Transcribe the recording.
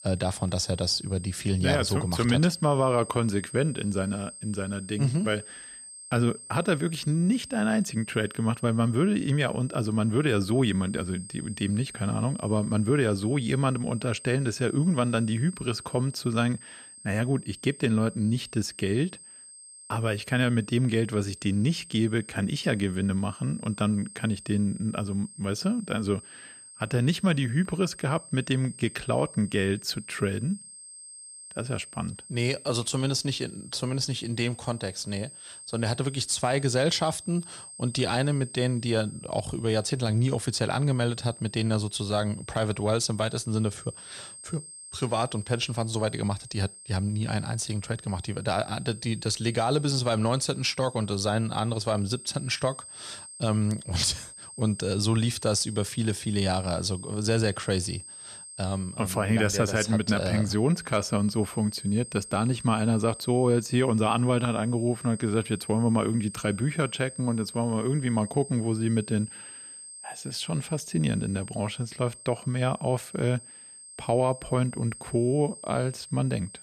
davon, dass er das über die vielen Jahre so gemacht hat. Zumindest mal war er konsequent in seiner, in seiner Ding, Mhm. weil also hat er wirklich nicht einen einzigen Trade gemacht, weil man würde ihm ja und also man würde ja so jemand, also dem nicht keine Ahnung, aber man würde ja so jemandem unterstellen, dass er ja irgendwann dann die Hybris kommt zu sagen, na ja gut, ich gebe den Leuten nicht das Geld, aber ich kann ja mit dem Geld, was ich denen nicht gebe, kann ich ja Gewinne machen und dann kann ich den also, weißt du, also hat er nicht mal die Hybris gehabt mit dem geklauten Geld zu traden. Das ist ja spannend. Nee, also zumindest nicht, in, zumindest nicht in dem Kontext, nee. Sondern er hatte wirklich zwei Gesellschaften und die eine mit denen, die er auch über Jahrzehnte lang nie offiziell angemeldet hat, mit denen er sozusagen Private Wells im weitesten Sinne für, für Privat- und Pensionfonds und so weiter gemacht hat, die, hat, die haben nie einen einzigen Trade gemacht. Die, der, die, das legale Business war im 19. Stock und sein anderes war im 17. Stock. Und, und so lief das über viele, viele Jahre. Also sehr, sehr crazy. Ähm, und vor allem, dass der das, das halt hat, mit einer äh, Pensionskasse und so funktioniert, dass da nicht mal einer sagt, so jetzt hier unser Anwalt hat angerufen und hat gesagt, jetzt wollen wir mal irgendwie drei Bücher checken und jetzt wollen wir irgendwie mal gucken, wo sie mit den, es ist schon faszinierend in der Branche, es läuft doch mehr auf äh, PowerPoint und Co. als man denkt.